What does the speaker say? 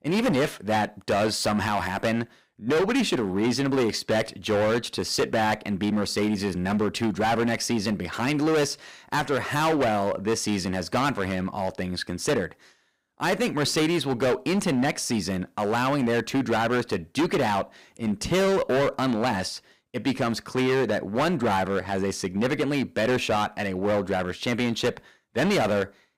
And even if that does somehow happen, Nobody should reasonably expect George to sit back and be Mercedes' number two driver next season behind Lewis after how well this season has gone for him, all things considered. I think Mercedes will go into next season allowing their two drivers to duke it out until or unless it becomes clear that one driver has a significantly better shot at a World Drivers' Championship than the other,